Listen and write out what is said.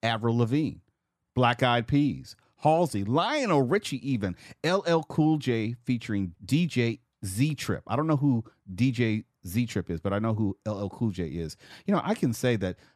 Avril Lavigne, Black Eyed Peas, Halsey, Lionel Richie, even LL Cool J featuring DJ Z Trip. I don't know who DJ. Z Trip is, but I know who LL Cool J is. You know, I can say that